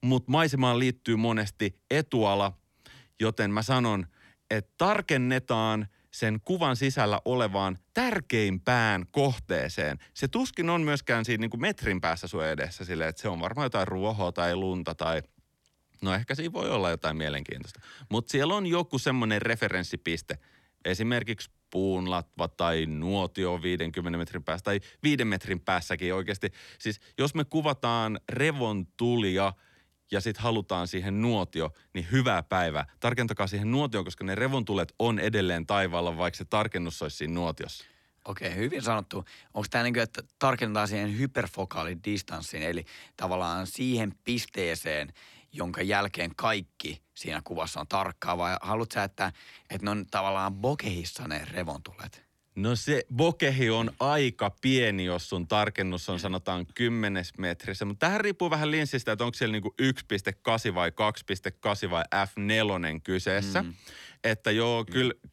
mutta maisemaan liittyy monesti etuala, joten mä sanon, että tarkennetaan – sen kuvan sisällä olevaan tärkeimpään kohteeseen. Se tuskin on myöskään siinä niin kuin metrin päässä suoj edessä sille, että Se on varmaan jotain ruohoa tai lunta tai. No ehkä siinä voi olla jotain mielenkiintoista. Mutta siellä on joku semmoinen referenssipiste, esimerkiksi puunlatva tai nuotio 50 metrin päästä tai 5 metrin päässäkin oikeasti. Siis jos me kuvataan revon tulia, ja sitten halutaan siihen nuotio, niin hyvää päivää. Tarkentakaa siihen nuotioon, koska ne revontulet on edelleen taivaalla, vaikka se tarkennus olisi siinä nuotiossa. Okei, okay, hyvin sanottu. Onko tämä niin että tarkennetaan siihen hyperfokaalidistanssiin, eli tavallaan siihen pisteeseen, jonka jälkeen kaikki siinä kuvassa on tarkkaa, vai haluatko sä, että, että ne on tavallaan bokehissa ne revontulet? No se bokehi on aika pieni, jos sun tarkennus on sanotaan 10 metrissä. Mutta tähän riippuu vähän linssistä, että onko se niin 1.8 vai 2.8 vai F4 kyseessä. Hmm. Että joo,